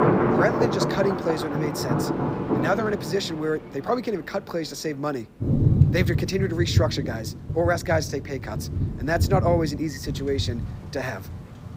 rather than just cutting plays when it made sense. And now they're in a position where they probably can't even cut plays to save money. They've to continue to restructure guys or ask guys to take pay cuts. And that's not always an easy situation to have.